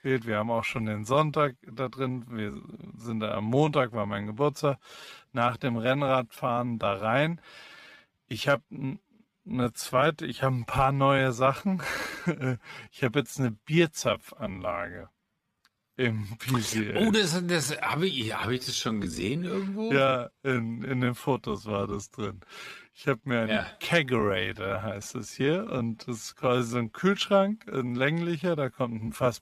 wir haben auch schon den Sonntag da drin, wir sind da am Montag war mein Geburtstag, nach dem Rennradfahren da rein. Ich habe eine zweite, ich habe ein paar neue Sachen. Ich habe jetzt eine Bierzapfanlage. Oh, das, das, habe ich, hab ich das schon gesehen irgendwo? Ja, in, in den Fotos war das drin. Ich habe mir einen ja. Keggerator, da heißt das hier. Und das ist quasi so ein Kühlschrank, ein länglicher, da kommt ein